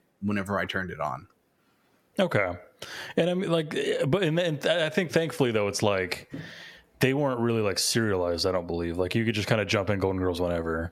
whenever I turned it on okay and i mean, like but and then th- i think thankfully though it's like they weren't really like serialized i don't believe like you could just kind of jump in golden girls whenever